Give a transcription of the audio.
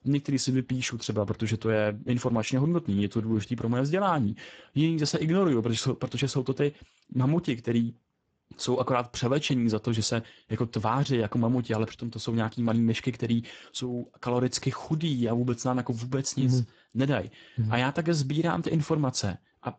Některý si vypíšu třeba, protože to je informačně hodnotný, je to důležité pro moje vzdělání. Jiní zase ignoruju, protože jsou, protože jsou to ty mamuti, který jsou akorát převlečení za to, že se jako tváří jako mamuti, ale přitom to jsou nějaký malý myšky, který jsou kaloricky chudý a vůbec nám jako vůbec nic mm-hmm. nedají. Mm-hmm. A já také sbírám ty informace a